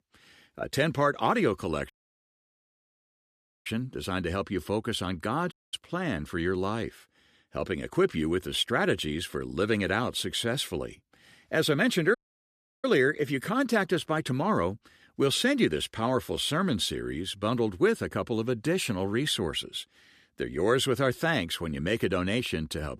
a 10 part audio collection designed to help you focus on God's plan for your life, helping equip you with the strategies for living it out successfully. As I mentioned earlier, if you contact us by tomorrow, we'll send you this powerful sermon series bundled with a couple of additional resources. They're yours with our thanks when you make a donation to help